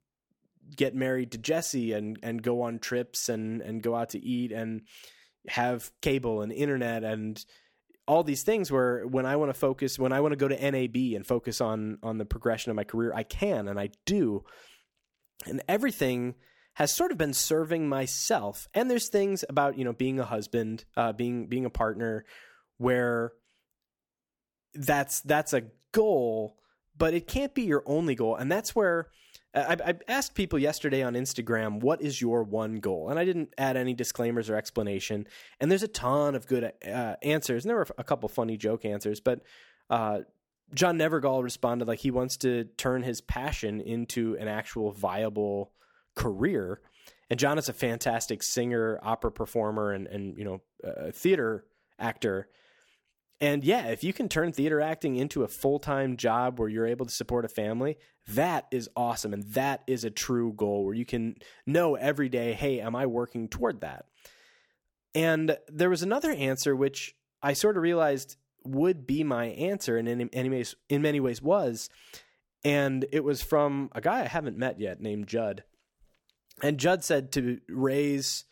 get married to Jesse, and, and go on trips, and and go out to eat, and have cable and internet, and all these things. Where when I want to focus, when I want to go to NAB and focus on on the progression of my career, I can and I do. And everything has sort of been serving myself. And there's things about you know being a husband, uh, being being a partner, where that's that's a goal. But it can't be your only goal, and that's where I, I asked people yesterday on Instagram, "What is your one goal?" And I didn't add any disclaimers or explanation. And there's a ton of good uh, answers, and there were a couple of funny joke answers. But uh, John Nevergall responded like he wants to turn his passion into an actual viable career. And John is a fantastic singer, opera performer, and and you know uh, theater actor. And yeah, if you can turn theater acting into a full time job where you're able to support a family, that is awesome. And that is a true goal where you can know every day, hey, am I working toward that? And there was another answer which I sort of realized would be my answer and in many ways was. And it was from a guy I haven't met yet named Judd. And Judd said to raise.